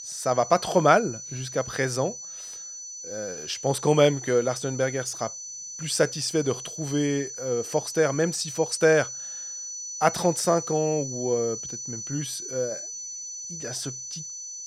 ça va pas trop mal jusqu'à présent. Euh, je pense quand même que Larsenberger sera plus satisfait de retrouver euh, Forster, même si Forster, à 35 ans ou euh, peut-être même plus, euh, il a ce petit